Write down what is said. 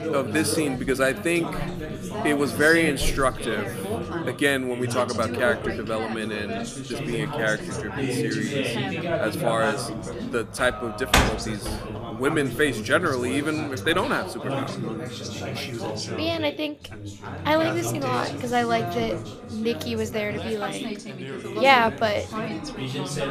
of this scene? Because I think it was very instructive. Again, when we talk about character development and this being a character driven series, as far as the type of difficulties women face generally, even if they don't have superpowers. But yeah, and I think I like this scene a lot because I like that Nikki was there to be like, yeah, but